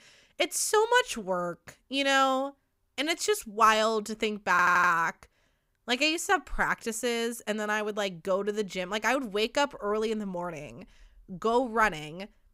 it's so much work, you know, And it's just wild to think back. Like I used to have practices, and then I would like go to the gym. Like I would wake up early in the morning, go running